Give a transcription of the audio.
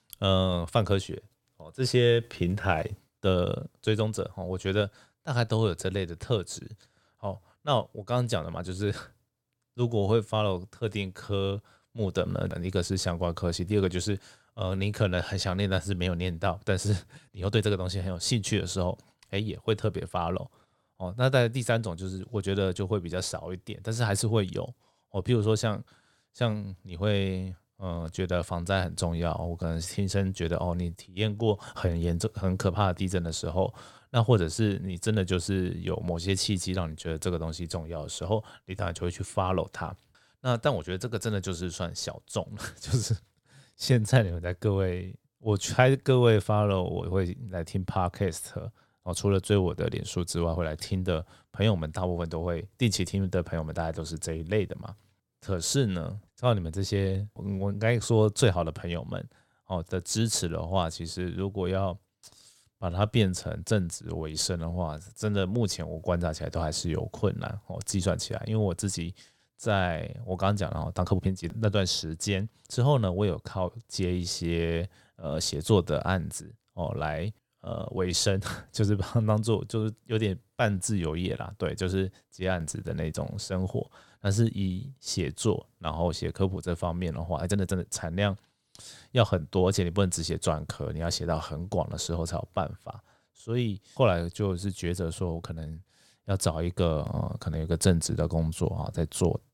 嗯，泛科学哦这些平台的追踪者哈，我觉得大概都会有这类的特质。好。那我刚刚讲的嘛，就是如果会 follow 特定科目的呢，一个是相关科系，第二个就是呃，你可能很想念但是没有念到，但是你又对这个东西很有兴趣的时候、欸，诶也会特别 follow 哦。那在第三种就是我觉得就会比较少一点，但是还是会有哦。比如说像像你会。嗯，觉得防灾很重要。我可能亲身觉得，哦，你体验过很严重、很可怕的地震的时候，那或者是你真的就是有某些契机，让你觉得这个东西重要的时候，你当然就会去 follow 他。那但我觉得这个真的就是算小众了。就是现在你们在各位，我猜各位 follow 我会来听 podcast，然、哦、后除了追我的脸书之外，会来听的朋友们，大部分都会定期听的朋友们，大概都是这一类的嘛。可是呢？靠你们这些，我应该说最好的朋友们哦的支持的话，其实如果要把它变成正直为生的话，真的目前我观察起来都还是有困难哦。计算起来，因为我自己在我刚讲的哦当客户编辑那段时间之后呢，我有靠接一些呃写作的案子哦、喔、来。呃，为生就是把它当做，就是有点半自由业啦，对，就是接案子的那种生活。但是以写作，然后写科普这方面的话，哎、欸，真的真的产量要很多，而且你不能只写专科，你要写到很广的时候才有办法。所以后来就是觉得说，我可能要找一个、呃、可能有个正职的工作啊，在做